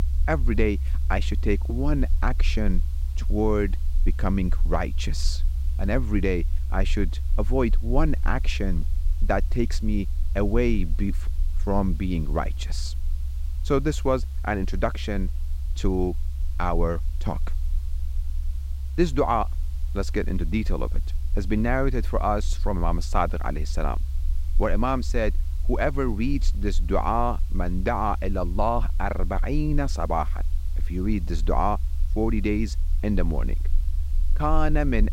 every day i should take one action toward becoming righteous and every day i should avoid one action that takes me away be- from being righteous so this was an introduction to our talk this dua let's get into detail of it has been narrated for us from imam sadr alayhi a.s., salam where imam said Whoever reads this du'a, man da'a ila Allah arba'ina sabahat. If you read this du'a 40 days in the morning. Kana min